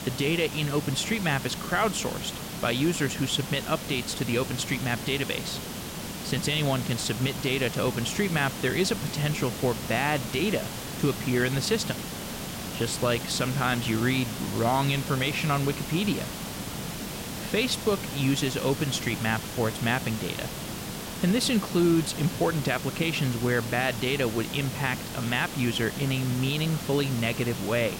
The data in OpenStreetMap is crowdsourced by users who submit updates to the OpenStreetMap database. Since anyone can submit data to OpenStreetMap, there is a potential for bad data to appear in the system, just like sometimes you read wrong information on Wikipedia. Facebook uses OpenStreetMap for its mapping data. And this includes important applications where bad data would impact a map user in a meaningfully negative way.